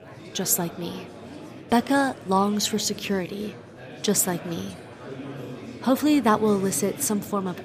Just like me. Becca longs for security. Just like me. Hopefully that will elicit some form of